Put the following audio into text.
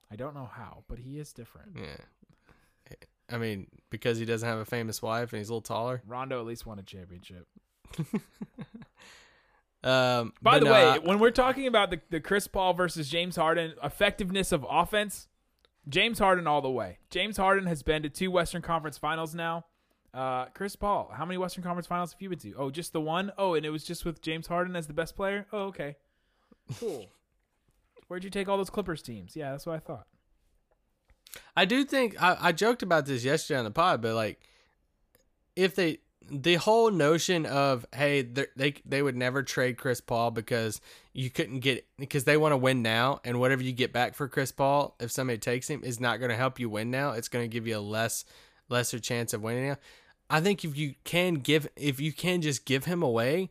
I don't know how, but he is different. Yeah. I mean, because he doesn't have a famous wife and he's a little taller. Rondo at least won a championship. Um, By the no, way, I, when we're talking about the, the Chris Paul versus James Harden effectiveness of offense, James Harden all the way. James Harden has been to two Western Conference Finals now. Uh, Chris Paul, how many Western Conference Finals have you been to? Oh, just the one? Oh, and it was just with James Harden as the best player? Oh, okay. Cool. Where'd you take all those Clippers teams? Yeah, that's what I thought. I do think – I joked about this yesterday on the pod, but, like, if they – the whole notion of hey they, they would never trade chris paul because you couldn't get because they want to win now and whatever you get back for chris paul if somebody takes him is not going to help you win now it's going to give you a less lesser chance of winning now i think if you can give if you can just give him away